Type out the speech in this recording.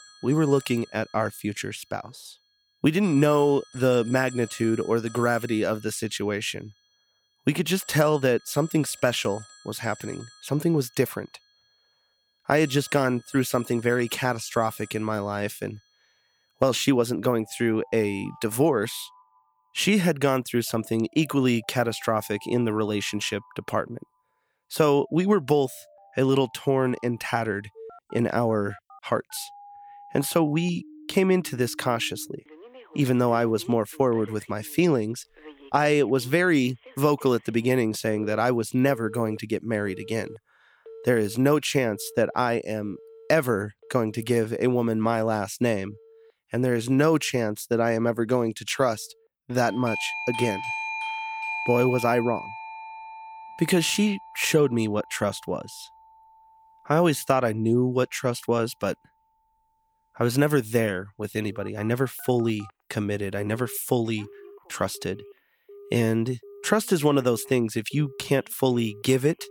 we were looking at our future spouse. We didn't know the magnitude or the gravity of the situation. We could just tell that something special was happening, something was different. I had just gone through something very catastrophic in my life and while she wasn't going through a divorce, she had gone through something equally catastrophic in the relationship department. So we were both a little torn and tattered in our hearts. And so we came into this cautiously. Even though I was more forward with my feelings, I was very vocal at the beginning saying that I was never going to get married again. There is no chance that I am ever going to give a woman my last name. And there is no chance that I am ever going to trust that much again. Boy, was I wrong. Because she showed me what trust was. I always thought I knew what trust was, but I was never there with anybody. I never fully committed. I never fully trusted. And trust is one of those things if you can't fully give it,